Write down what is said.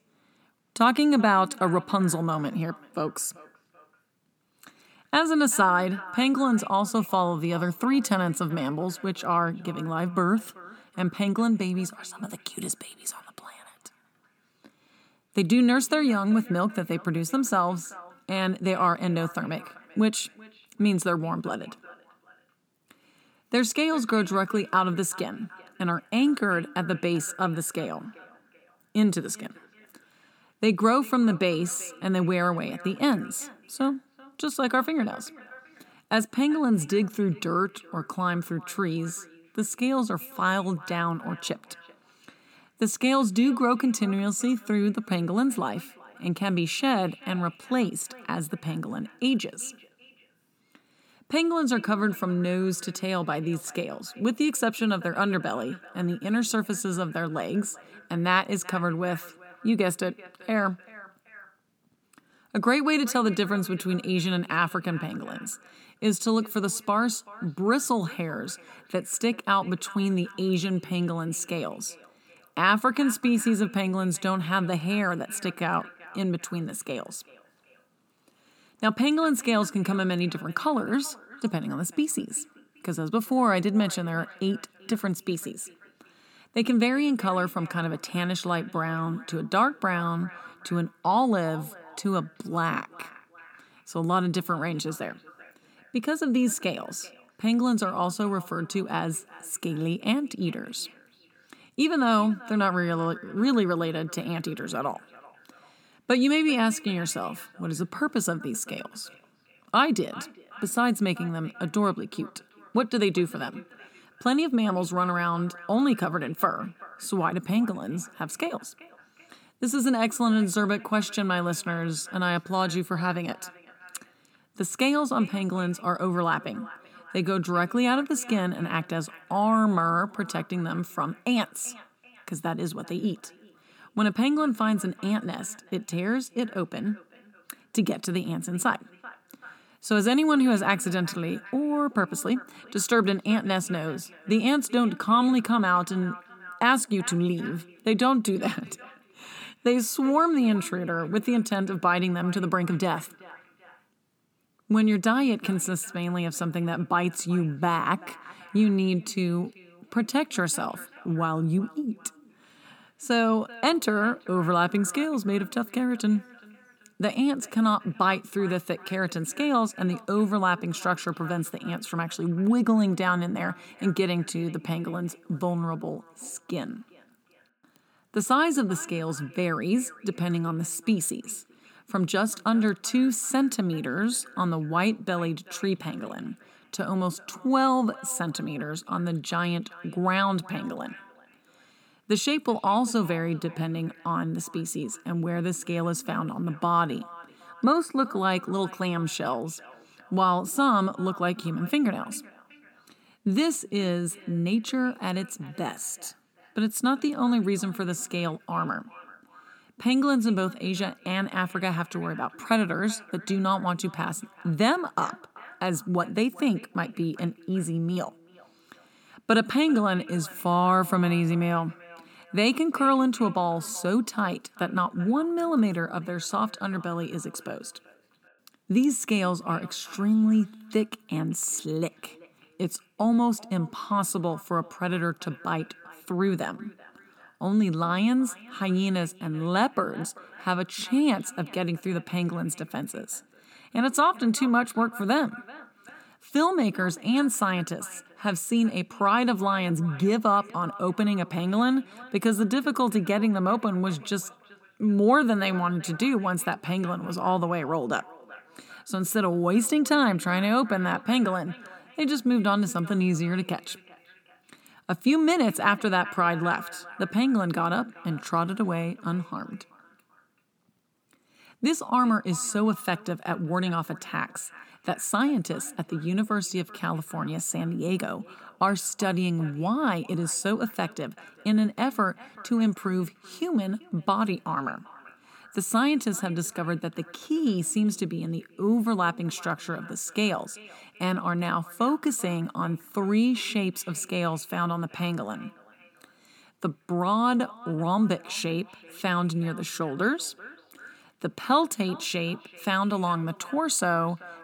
Talking about a Rapunzel moment here, folks. As an aside, pangolins also follow the other three tenets of mammals, which are giving live birth, and pangolin babies are some of the cutest babies on the planet. They do nurse their young with milk that they produce themselves, and they are endothermic, which means they're warm blooded. Their scales grow directly out of the skin and are anchored at the base of the scale into the skin. They grow from the base and they wear away at the ends, so just like our fingernails. As pangolins dig through dirt or climb through trees, the scales are filed down or chipped. The scales do grow continuously through the pangolin's life and can be shed and replaced as the pangolin ages. Pangolins are covered from nose to tail by these scales, with the exception of their underbelly and the inner surfaces of their legs, and that is covered with, you guessed it, Hair. A great way to tell the difference between Asian and African pangolins is to look for the sparse bristle hairs that stick out between the Asian pangolin scales. African species of pangolins don't have the hair that stick out in between the scales. Now, pangolin scales can come in many different colors depending on the species. Because as before, I did mention there are eight different species. They can vary in color from kind of a tannish light brown to a dark brown to an olive to a black. So, a lot of different ranges there. Because of these scales, penguins are also referred to as scaly anteaters, even though they're not really related to anteaters at all. But you may be asking yourself what is the purpose of these scales? I did, besides making them adorably cute. What do they do for them? Plenty of mammals run around only covered in fur, so why do pangolins have scales? This is an excellent and observant question, my listeners, and I applaud you for having it. The scales on pangolins are overlapping. They go directly out of the skin and act as armor, protecting them from ants, because that is what they eat. When a pangolin finds an ant nest, it tears it open to get to the ants inside. So, as anyone who has accidentally or Purposely disturbed an ant nest nose. The ants don't calmly come out and ask you to leave. They don't do that. They swarm the intruder with the intent of biting them to the brink of death. When your diet consists mainly of something that bites you back, you need to protect yourself while you eat. So enter overlapping scales made of tough keratin. The ants cannot bite through the thick keratin scales, and the overlapping structure prevents the ants from actually wiggling down in there and getting to the pangolin's vulnerable skin. The size of the scales varies depending on the species, from just under 2 centimeters on the white bellied tree pangolin to almost 12 centimeters on the giant ground pangolin. The shape will also vary depending on the species and where the scale is found on the body. Most look like little clam shells, while some look like human fingernails. This is nature at its best, but it's not the only reason for the scale armor. Penguins in both Asia and Africa have to worry about predators that do not want to pass them up as what they think might be an easy meal. But a pangolin is far from an easy meal. They can curl into a ball so tight that not one millimeter of their soft underbelly is exposed. These scales are extremely thick and slick. It's almost impossible for a predator to bite through them. Only lions, hyenas, and leopards have a chance of getting through the pangolin's defenses, and it's often too much work for them. Filmmakers and scientists. Have seen a pride of lions give up on opening a pangolin because the difficulty getting them open was just more than they wanted to do once that pangolin was all the way rolled up. So instead of wasting time trying to open that pangolin, they just moved on to something easier to catch. A few minutes after that pride left, the pangolin got up and trotted away unharmed. This armor is so effective at warding off attacks. That scientists at the University of California, San Diego, are studying why it is so effective in an effort to improve human body armor. The scientists have discovered that the key seems to be in the overlapping structure of the scales and are now focusing on three shapes of scales found on the pangolin the broad rhombic shape found near the shoulders. The peltate shape found along the torso